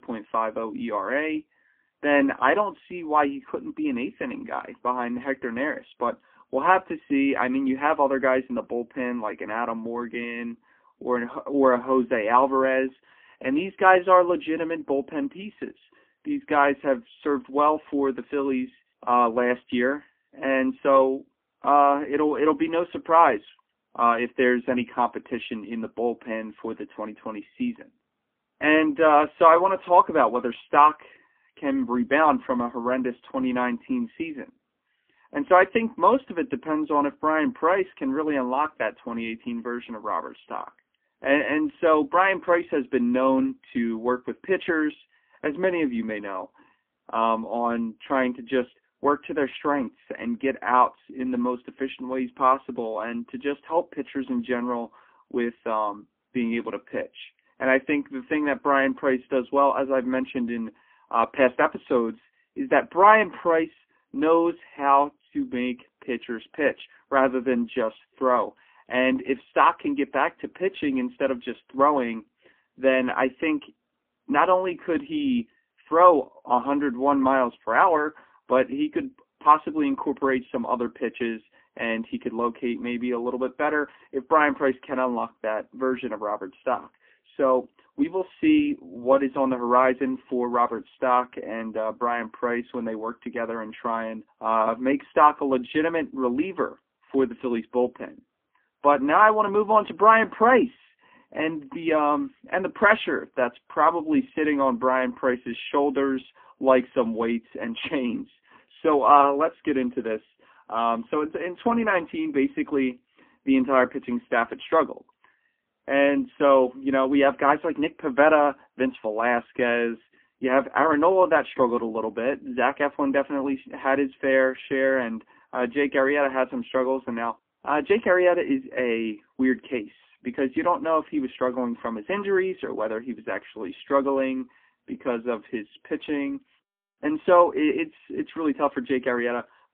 point five zero ERA, then I don't see why he couldn't be an eighth inning guy behind Hector Neris But we'll have to see. I mean, you have other guys in the bullpen like an Adam Morgan or an, or a Jose Alvarez. And these guys are legitimate bullpen pieces. These guys have served well for the Phillies uh, last year. And so uh, it'll, it'll be no surprise uh, if there's any competition in the bullpen for the 2020 season. And uh, so I want to talk about whether stock can rebound from a horrendous 2019 season. And so I think most of it depends on if Brian Price can really unlock that 2018 version of Robert Stock. And so, Brian Price has been known to work with pitchers, as many of you may know, um, on trying to just work to their strengths and get outs in the most efficient ways possible and to just help pitchers in general with um, being able to pitch. And I think the thing that Brian Price does well, as I've mentioned in uh, past episodes, is that Brian Price knows how to make pitchers pitch rather than just throw. And if Stock can get back to pitching instead of just throwing, then I think not only could he throw 101 miles per hour, but he could possibly incorporate some other pitches and he could locate maybe a little bit better if Brian Price can unlock that version of Robert Stock. So we will see what is on the horizon for Robert Stock and uh, Brian Price when they work together and try and uh, make Stock a legitimate reliever for the Phillies bullpen. But now I want to move on to Brian Price and the um, and the pressure that's probably sitting on Brian Price's shoulders like some weights and chains. So uh, let's get into this. Um, so in 2019, basically the entire pitching staff had struggled, and so you know we have guys like Nick Pavetta, Vince Velasquez, you have Aaron Nola that struggled a little bit, Zach Eflin definitely had his fair share, and uh, Jake Arrieta had some struggles, and now. Uh, Jake Arrieta is a weird case because you don't know if he was struggling from his injuries or whether he was actually struggling because of his pitching, and so it's it's really tough for Jake Arrieta.